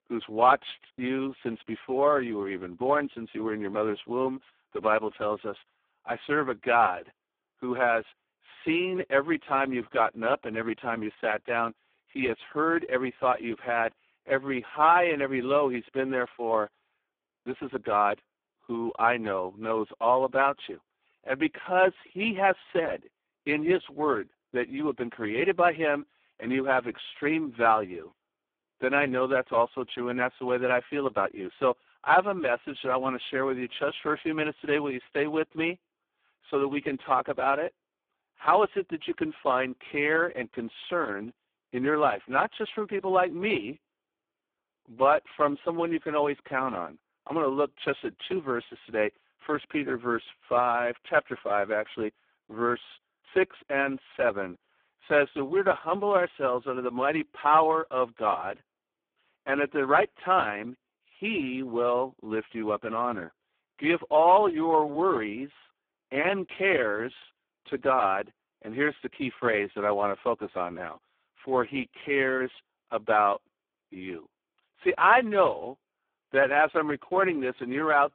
who's watched you since before you were even born, since you were in your mother's womb. The Bible tells us, I serve a God who has seen every time you've gotten up and every time you sat down. He has heard every thought you've had, every high and every low he's been there for. This is a God. Who I know knows all about you. And because he has said in his word that you have been created by him and you have extreme value, then I know that's also true. And that's the way that I feel about you. So I have a message that I want to share with you just for a few minutes today. Will you stay with me so that we can talk about it? How is it that you can find care and concern in your life, not just from people like me, but from someone you can always count on? i'm going to look just at two verses today 1 peter verse 5 chapter 5 actually verse 6 and 7 says So we're to humble ourselves under the mighty power of god and at the right time he will lift you up in honor give all your worries and cares to god and here's the key phrase that i want to focus on now for he cares about you see i know that as i'm recording this and you're out